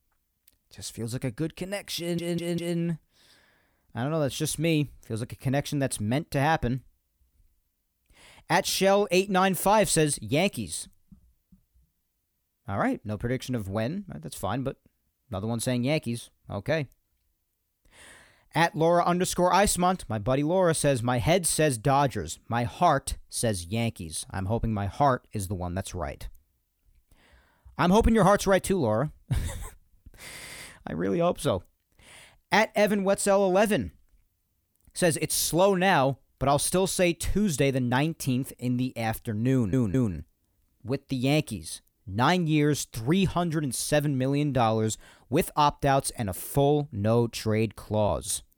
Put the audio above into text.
Just feels like a good connection. I don't know. That's just me. Feels like a connection that's meant to happen." At Shell eight nine five says Yankees. All right, no prediction of when. Right, that's fine, but. Another one saying Yankees. Okay. At Laura underscore Icemont, my buddy Laura says, My head says Dodgers. My heart says Yankees. I'm hoping my heart is the one that's right. I'm hoping your heart's right too, Laura. I really hope so. At Evan Wetzel11 says, It's slow now, but I'll still say Tuesday the 19th in the afternoon with the Yankees. Nine years, $307 million. With opt outs and a full no trade clause.